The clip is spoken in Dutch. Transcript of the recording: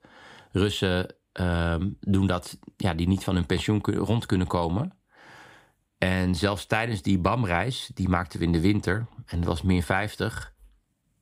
Russen uh, doen dat ja, die niet van hun pensioen rond kunnen komen. En zelfs tijdens die BAM-reis, die maakten we in de winter en het was meer 50...